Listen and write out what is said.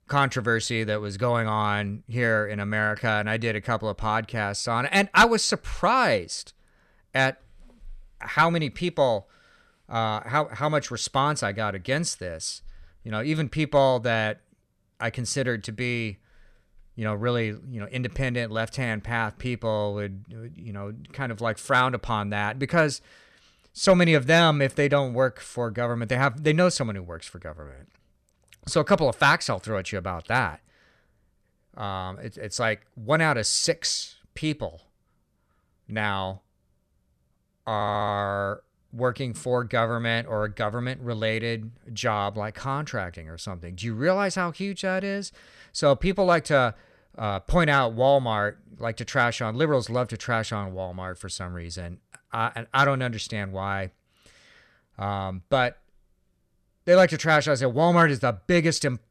controversy that was going on here in America, and I did a couple of podcasts on it. And I was surprised at how many people? Uh, how how much response I got against this? You know, even people that I considered to be, you know, really you know independent left hand path people would, you know, kind of like frowned upon that because so many of them, if they don't work for government, they have they know someone who works for government. So a couple of facts I'll throw at you about that. Um, it's it's like one out of six people now. Are working for government or a government-related job, like contracting or something. Do you realize how huge that is? So people like to uh, point out Walmart, like to trash on liberals. Love to trash on Walmart for some reason, I, and I don't understand why. Um, but they like to trash. I say Walmart is the biggest